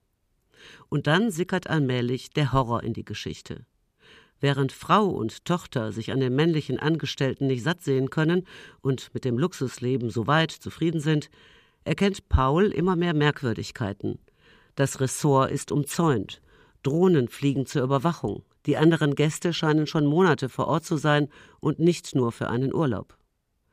Und dann sickert allmählich der Horror in die Geschichte. Während Frau und Tochter sich an den männlichen Angestellten nicht satt sehen können und mit dem Luxusleben so weit zufrieden sind, erkennt Paul immer mehr Merkwürdigkeiten. Das Ressort ist umzäunt, Drohnen fliegen zur Überwachung, die anderen Gäste scheinen schon Monate vor Ort zu sein und nicht nur für einen Urlaub.